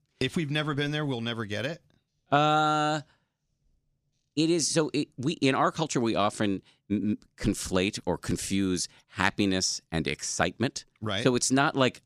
if we've never been there we'll never get it uh it is so it, we in our culture we often m- conflate or confuse happiness and excitement right so it's not like